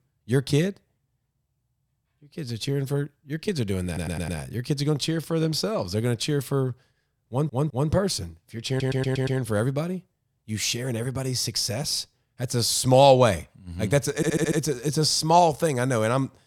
your kid Kids are cheering for your kids are doing that. Your kids are going to cheer for themselves. They're going to cheer for one person. If you're cheering for everybody, you sharing everybody's success. That's a small way. Mm-hmm. Like that's a, it's a it's a small thing. I know, and I'm